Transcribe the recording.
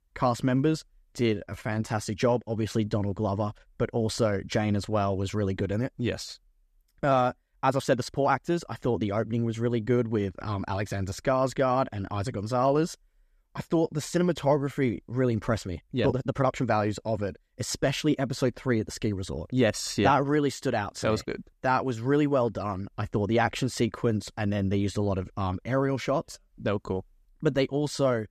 cast members did a fantastic job. Obviously, Donald Glover, but also Jane as well was really good in it. Yes. Uh, as I've said, the support actors. I thought the opening was really good with um, Alexander Skarsgard and Isaac Gonzalez. I thought the cinematography really impressed me. Yeah. The, the production values of it, especially episode three at the ski resort. Yes. Yeah. That really stood out. To that was it. good. That was really well done. I thought the action sequence and then they used a lot of um, aerial shots. They were cool. But they also